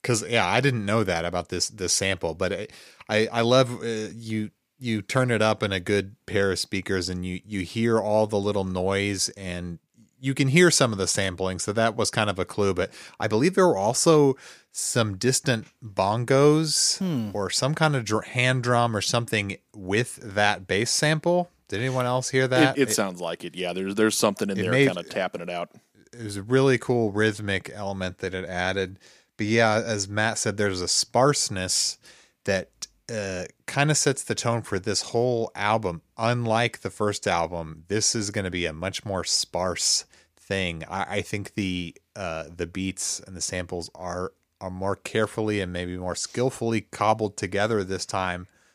yeah, I didn't know that about this, this sample, but it, I, I love uh, you you turn it up in a good pair of speakers and you you hear all the little noise and you can hear some of the sampling. so that was kind of a clue. But I believe there were also some distant bongos hmm. or some kind of dr- hand drum or something with that bass sample. Did anyone else hear that? It, it, it sounds like it. Yeah, there's there's something in there, kind of tapping it out. It was a really cool rhythmic element that it added. But yeah, as Matt said, there's a sparseness that uh, kind of sets the tone for this whole album. Unlike the first album, this is going to be a much more sparse thing. I, I think the uh, the beats and the samples are, are more carefully and maybe more skillfully cobbled together this time,